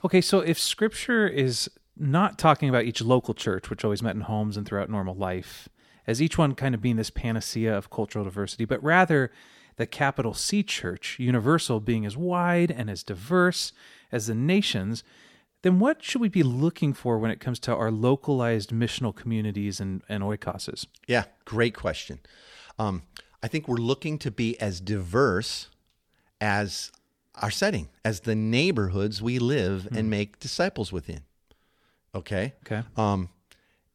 Okay, so if Scripture is not talking about each local church, which always met in homes and throughout normal life as each one kind of being this panacea of cultural diversity but rather the capital c church universal being as wide and as diverse as the nations then what should we be looking for when it comes to our localized missional communities and and oikoses yeah great question um, i think we're looking to be as diverse as our setting as the neighborhoods we live mm-hmm. and make disciples within okay okay um